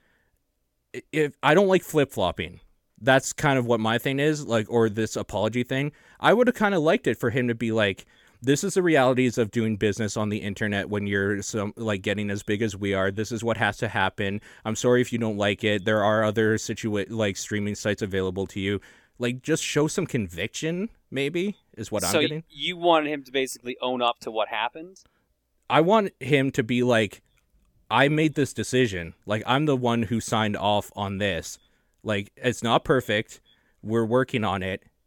if i don't like flip-flopping that's kind of what my thing is like or this apology thing i would have kind of liked it for him to be like this is the realities of doing business on the internet when you're some, like getting as big as we are this is what has to happen i'm sorry if you don't like it there are other situa- like streaming sites available to you like, just show some conviction. Maybe is what so I'm getting. you want him to basically own up to what happened? I want him to be like, I made this decision. Like, I'm the one who signed off on this. Like, it's not perfect. We're working on it.